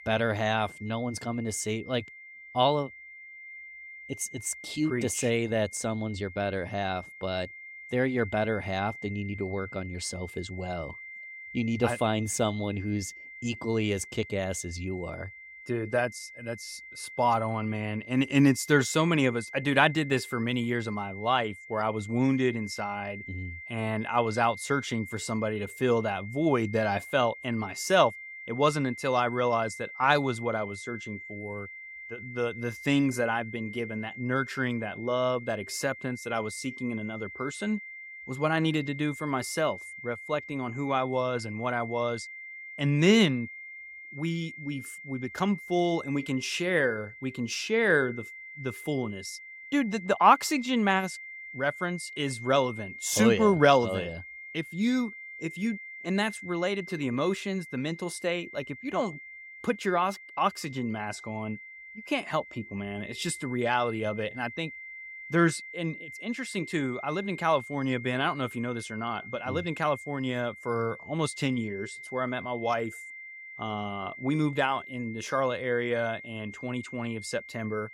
better half no one's coming to see like all of it's it's cute Preach. to say that someone's your better half, but if they're your better half. Then you need to work on yourself as well. You need to I, find someone who's equally as kick ass as you are, dude. That's that's spot on, man. And and it's there's so many of us, I, dude. I did this for many years of my life where I was wounded inside, mm-hmm. and I was out searching for somebody to fill that void that I felt in myself. It wasn't until I realized that I was what I was searching for the the things that i've been given that nurturing that love that acceptance that i was seeking in another person was what i needed to do for myself reflecting on who i was and what i was and then we we we become full and we can share we can share the the fullness dude the, the oxygen mask reference is relevant super oh, yeah. relevant oh, yeah. if you if you and that's related to the emotions the mental state like if you don't put your o- oxygen mask on you can't help people, man. It's just the reality of it. And I think there's, and it's interesting too. I lived in California, Ben. I don't know if you know this or not, but I lived in California for almost 10 years. It's where I met my wife. Uh, we moved out in the Charlotte area in 2020 of September.